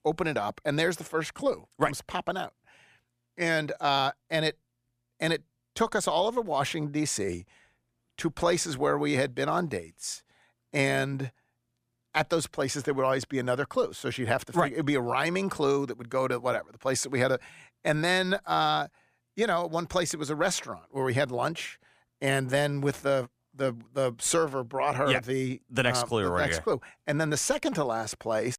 open it up, and there's the first clue. Right. was popping out, and uh, and it and it took us all over Washington D.C. to places where we had been on dates, and at those places there would always be another clue. So she'd have to figure, right. It'd be a rhyming clue that would go to whatever the place that we had, a, and then uh, you know one place it was a restaurant where we had lunch, and then with the the, the server brought her yeah, the, the next uh, clue the right next here. Clue. And then the second to last place.